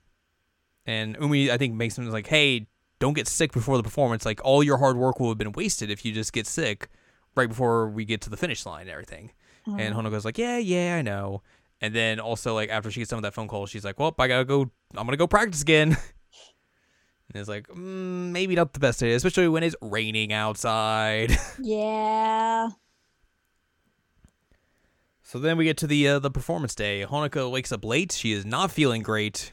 And Umi, I think, makes him like, "Hey, don't get sick before the performance. Like, all your hard work will have been wasted if you just get sick right before we get to the finish line, and everything." Mm-hmm. And Honoka's like, "Yeah, yeah, I know." And then also, like, after she gets some of that phone call, she's like, "Well, I gotta go. I'm gonna go practice again." And It's like mm, maybe not the best day, especially when it's raining outside. Yeah. so then we get to the uh, the performance day. Honoka wakes up late. She is not feeling great.